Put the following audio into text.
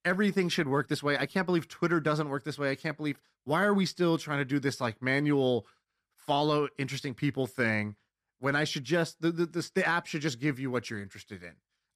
Everything should work this way. I can't believe Twitter doesn't work this way. I can't believe why are we still trying to do this like manual follow interesting people thing when I should just the the, the, the app should just give you what you're interested in